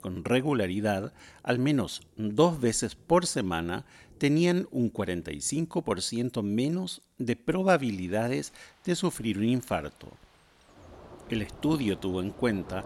con regularidad al menos dos veces por semana tenían un 45% menos de probabilidades de sufrir un infarto. El estudio tuvo en cuenta